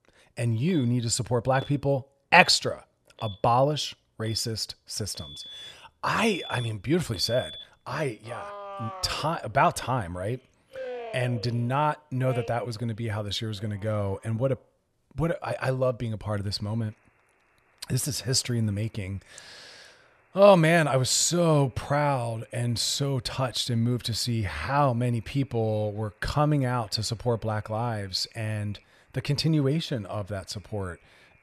and you need to support black people extra abolish racist systems. I, I mean, beautifully said I, yeah, t- about time. Right. And did not know that that was going to be how this year was going to go. And what a, what I, I love being a part of this moment this is history in the making oh man i was so proud and so touched and moved to see how many people were coming out to support black lives and the continuation of that support